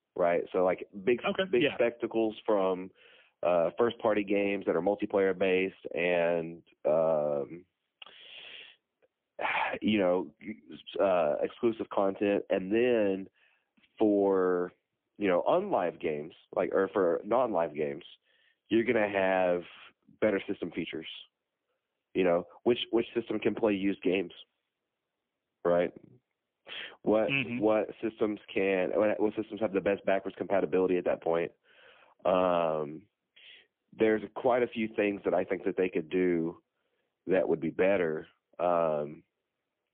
right? So like big okay, big yeah. spectacles from Uh, first-party games that are multiplayer-based, and um, you know, uh, exclusive content, and then for you know, unlive games, like or for non-live games, you are gonna have better system features. You know, which which system can play used games, right? What Mm -hmm. what systems can what, what systems have the best backwards compatibility at that point? Um. There's quite a few things that I think that they could do that would be better, um,